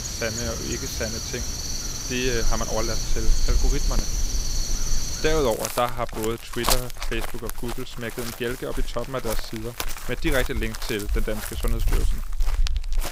sande og ikke-sande ting, det har man overladt til algoritmerne. Derudover, der har både Twitter, Facebook og Google smækket en bjælke op i toppen af deres sider med direkte link til den danske sundhedsstyrelse.